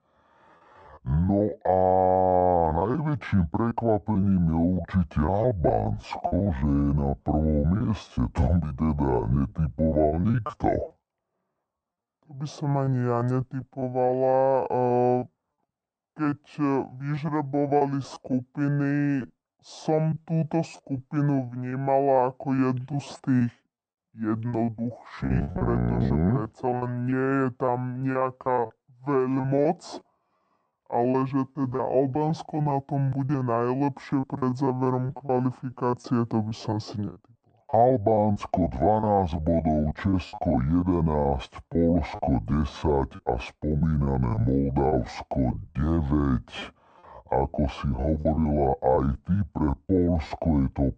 No a najväčším prekvapením je určite Albánsko, že je na prvom mieste, to by teda netypoval nikto. To by som ani ja netypovala. Keď vyžrebovali skupiny, som túto skupinu vnímala ako jednu z tých jednoduchších, mm-hmm. pretože predsa len nie je tam nejaká veľmoc. Ale že teda Albánsko na tom bude najlepšie pred záverom kvalifikácie, to by som si netýkal. Albánsko 12 bodov, Česko 11, Polsko 10 a spomínané Moldavsko 9. Ako si hovorila aj ty, pre Polsko je to